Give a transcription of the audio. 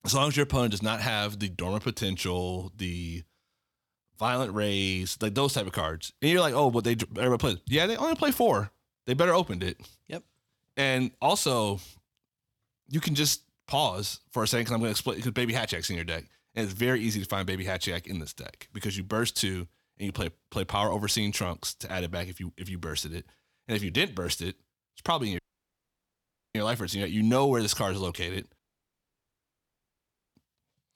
As long as your opponent does not have the dormant potential, the... Violent Rays, like those type of cards, and you're like, "Oh, but they everybody plays?" Yeah, they only play four. They better opened it. Yep. And also, you can just pause for a second because I'm going to explain because Baby Hatchet's in your deck, and it's very easy to find Baby Hatchet in this deck because you burst two and you play play Power Overseeing Trunks to add it back if you if you bursted it, and if you didn't burst it, it's probably in your either in your life or it's you know you know where this card is located.